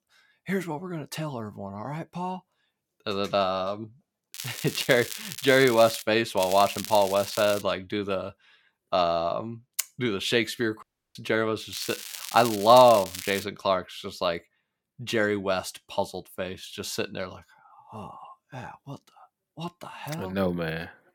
here's what we're going to tell everyone. All right, Paul." And then, um, Jerry, Jerry West face while watching Paul Westhead like do the, um, do the Shakespeare quotes. Jerry was just sit- I love Jason Clark's just like Jerry West puzzled face just sitting there like, oh yeah, what the what the hell? No man,